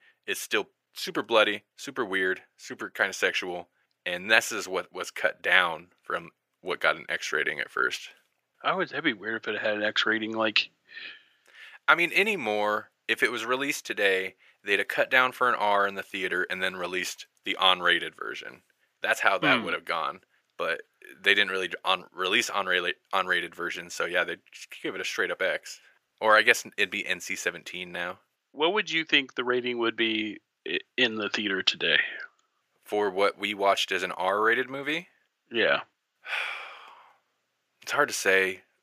is still super bloody, super weird, super kind of sexual. And this is what was cut down from what got an X rating at first. I would. That'd be weird if it had an X rating. Like, I mean, anymore, if it was released today, they'd have cut down for an R in the theater and then released the on rated version. That's how that hmm. would have gone. But they didn't really on un- release on rated on version. So yeah, they would give it a straight up X. Or I guess it'd be NC seventeen now. What would you think the rating would be in the theater today for what we watched as an R rated movie? Yeah. It's hard to say.